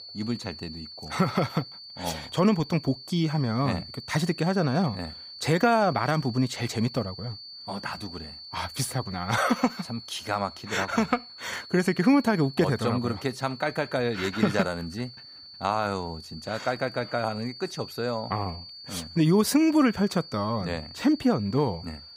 이불 찰 때도 있고. 어. 저는 보통 복귀하면 네. 다시 듣게 하잖아요. 네. 제가 말한 부분이 제일 재밌더라고요. 어 나도 그래. 아 비슷하구나. 참 기가 막히더라고. 요 그래서 이렇게 흐뭇하게 웃게 되더 됐던. 어렇게참 깔깔깔 얘기를 잘하는지. 아유 진짜 깔깔깔깔 하는 게 끝이 없어요. 아유. 근데 이 승부를 펼쳤던 네. 챔피언도 네.